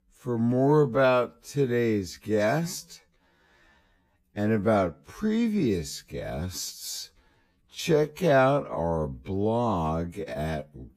For more about today's guest and about previous guests, check out our blog at